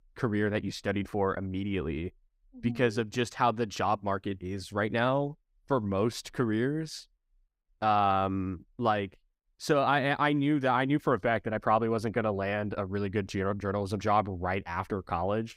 career that you studied for immediately, because of just how the job market is right now for most careers. Um, like, so I I knew that I knew for a fact that I probably wasn't going to land a really good journalism job right after